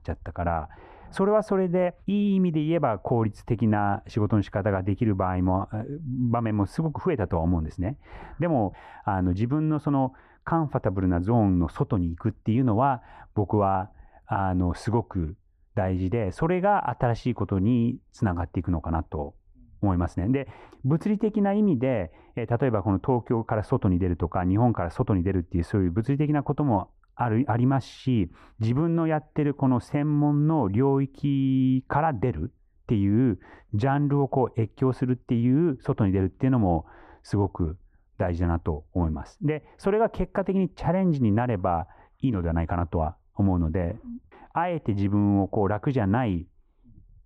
ちゃったから、それはそれで、いい意味で言えば、効率的な仕事の仕方ができる場合も、場面もすごく増えたとは思うんですね。でも、あの、自分のその、カンファタブルなゾーンの外に行くっていうのは僕はあのすごく大事でそれが新しいことにつながっていくのかなと思いますね。で、物理的な意味で例えばこの東京から外に出るとか日本から外に出るっていうそういう物理的なこともある、ありますし自分のやってるこの専門の領域から出るっていうジャンルをこう越境するっていう外に出るっていうのもすごく大事だなと思います。で、それが結果的にチャレンジになればいいのではないかなとは思うので、あえて自分をこう楽じゃない